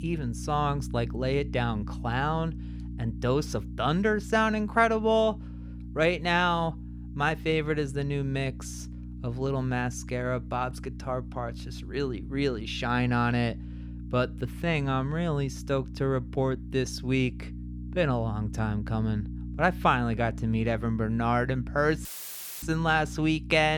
even songs like lay it down clown and dose of thunder sound incredible right now my favorite is the new mix of little mascara bob's guitar parts just really really shine on it but the thing i'm really stoked to report this week been a long time coming but I finally got to meet Evan Bernard in person last